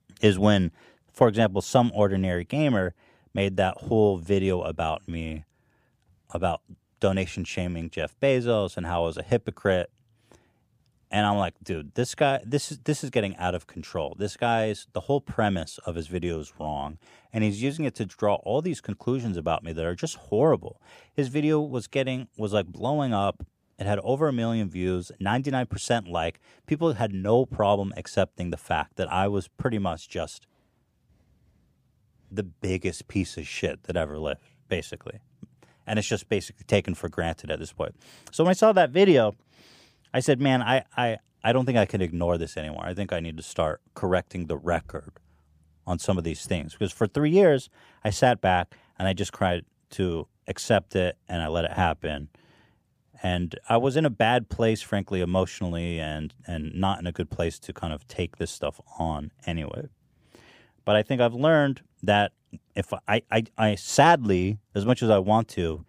is when, for example, some ordinary gamer made that whole video about me, about donation shaming Jeff Bezos and how I was a hypocrite. And I'm like, dude, this guy, this is this is getting out of control. This guy's the whole premise of his video is wrong. And he's using it to draw all these conclusions about me that are just horrible. His video was getting was like blowing up. It had over a million views, 99% like. People had no problem accepting the fact that I was pretty much just the biggest piece of shit that ever lived, basically. And it's just basically taken for granted at this point. So when I saw that video I said, man, I, I, I don't think I can ignore this anymore. I think I need to start correcting the record on some of these things. Because for three years, I sat back and I just cried to accept it and I let it happen. And I was in a bad place, frankly, emotionally, and, and not in a good place to kind of take this stuff on anyway. But I think I've learned that if I, I, I, I sadly, as much as I want to,